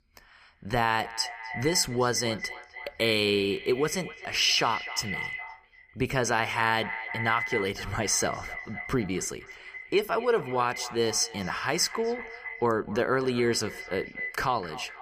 that this wasn't a, it wasn't a shock to me because I had inoculated myself previously. If I would have watched this in high school, or the early years of uh, college,